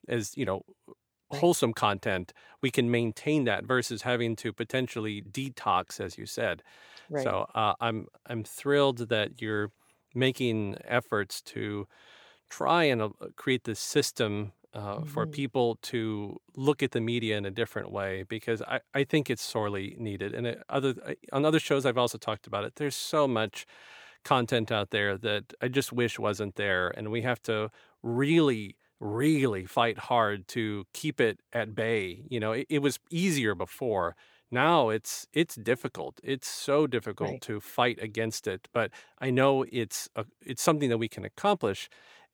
as you know wholesome right. content, we can maintain that versus having to potentially detox, as you said right. so uh, i'm I'm thrilled that you're making efforts to try and create this system. Uh, for people to look at the media in a different way because i, I think it's sorely needed and it, other, I, on other shows i've also talked about it there's so much content out there that i just wish wasn't there and we have to really really fight hard to keep it at bay you know it, it was easier before now it's it's difficult it's so difficult right. to fight against it but i know it's a, it's something that we can accomplish